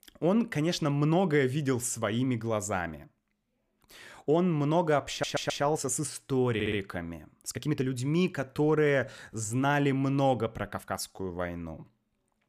Он, конечно, многое видел своими глазами. Он много общался с историками, с какими-то людьми, которые знали много про Кавказскую войну